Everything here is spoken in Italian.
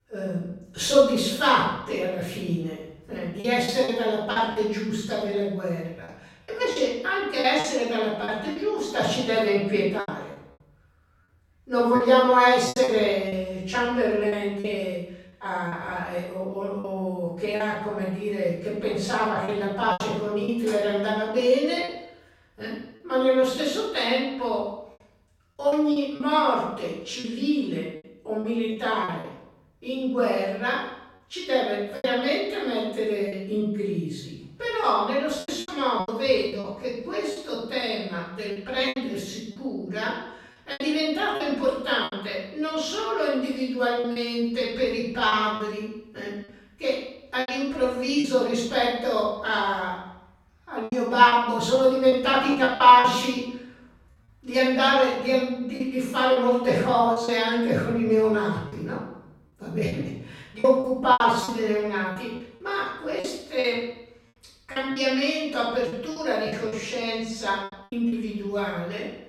eh, soddisfatte alla fine eh, di essere dalla parte giusta della guerra. Invece anche essere dalla parte giusta ci deve inquietare. Non vogliamo essere Chamberlain che... A, a, a, o, o, che ha come dire, che pensava che la pace con Hitler andava bene, eh? ma nello stesso tempo ogni morte civile o militare in guerra ci deve veramente mettere in crisi. Però, nello stesso modo vedo che questo tema del prendersi cura è diventato importante non solo individualmente per i padri, eh, che all'improvviso rispetto a, al mio babbo sono diventati capaci di, andare, di, di fare molte cose anche con i neonati, no? Va bene? di occuparsi dei neonati, ma questo cambiamento, apertura di coscienza individuale,